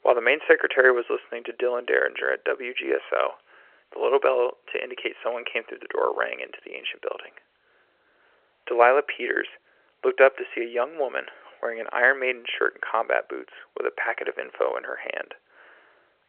While the main secretary was listening to Dylan Derringer at WGSO, the little bell to indicate someone came through the door rang into the ancient building. Delilah Peters, Looked up to see a young woman wearing an Iron Maiden shirt and combat boots with a packet of info in her hand.